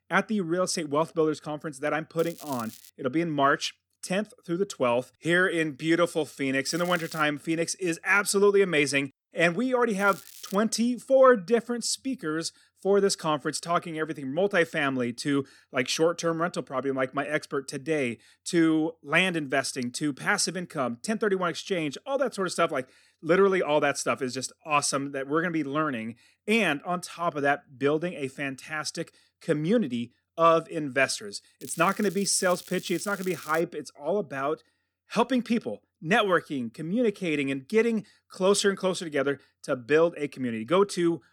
at the real estate wealth builders conference that i'm putting on it'll be in march 10th through the 12th here in beautiful phoenix in the wintertime phoenix is absolutely amazing and we already have 24 different speakers for this conference, talking everything multifamily to like short-term rental property, like my expert today, to land investing, to passive income, 1031 exchange, all that sort of stuff. Like literally all that stuff is just awesome that we're gonna be learning. And on top of that, building a fantastic community of investors. It's not gonna be sales pitchy, it's not gonna be hype, it's all about helping people. Networking, communicating, and getting closer and closer together to build a community. Go to